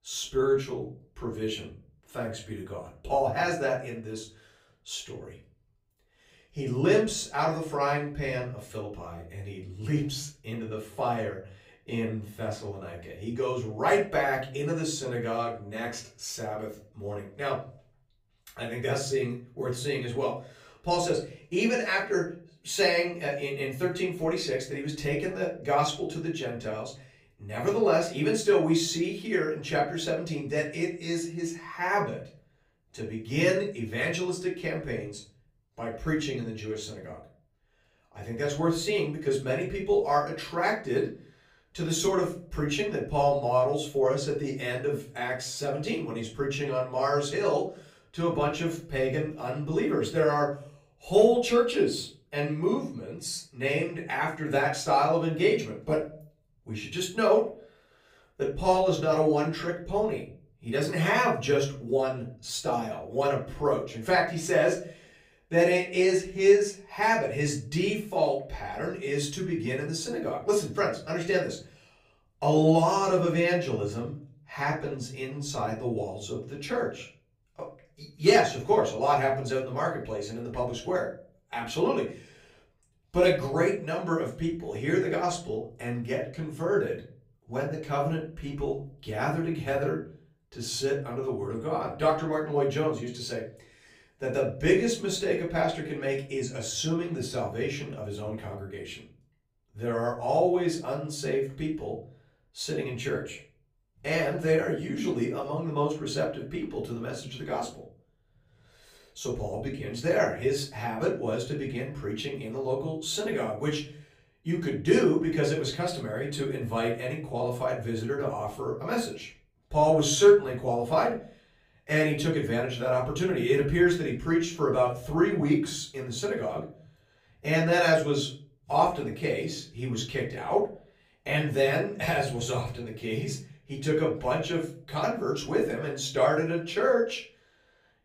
spiritual provision. Thanks be to God. Paul has that in this story. He limps out of the frying pan of Philippi and he leaps into the fire in Thessalonica. He goes right back into the synagogue next Sabbath morning. Now I think that's seeing worth seeing as well. Paul says, even after saying in 1346 that he was taking the gospel to the Gentiles, nevertheless, even still we see here in chapter 17 that it is his habit to begin evangelistic campaigns, by preaching in the Jewish synagogue. I think that's worth seeing because many people are attracted to the sort of preaching that Paul models for us at the end of Acts 17 when he's preaching on Mars Hill to a bunch of pagan unbelievers. There are whole churches and movements named after that style of engagement. But we should just note that Paul is not a one trick pony, he doesn't have just one style, one approach. In fact, he says, that it is his habit, his default pattern is to begin in the synagogue. Listen, friends, understand this. A lot of evangelism happens inside the walls of the church. Yes, of course, a lot happens out in the marketplace and in the public square. Absolutely. But a great number of people hear the gospel and get converted when the covenant people gather together to sit under the word of God. Dr. Martin Lloyd Jones used to say, that the biggest mistake a pastor can make is assuming the salvation of his own congregation. There are always unsaved people sitting in church, and they are usually among the most receptive people to the message of the gospel. So Paul begins there. His habit was to begin preaching in the local synagogue, which you could do because it was customary to invite any qualified visitor to offer a message. Paul was certainly qualified. And he took advantage of that opportunity. It appears that he preached for about three weeks in the synagogue. And then, as was often the case, he was kicked out. And then, as was often the case, he took a bunch of converts with him and started a church